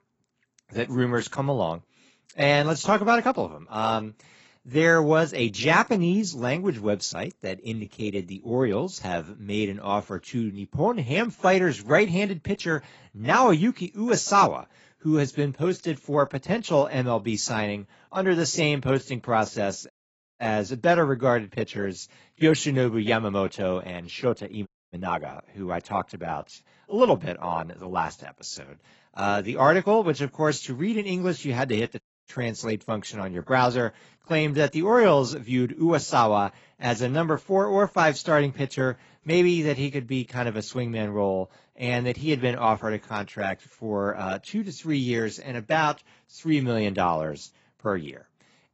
that rumors come along. And let's talk about a couple of them. Um, there was a Japanese language website that indicated the Orioles have made an offer to Nippon Ham Fighters right handed pitcher Naoyuki Uesawa, who has been posted for potential MLB signing under the same posting process as better regarded pitchers Yoshinobu Yamamoto and Shota Imanaga, who I talked about a little bit on the last episode. Uh, the article, which of course to read in English, you had to hit the translate function on your browser, claimed that the Orioles viewed Uwasawa as a number four or five starting pitcher, maybe that he could be kind of a swingman role, and that he had been offered a contract for uh, two to three years and about $3 million per year.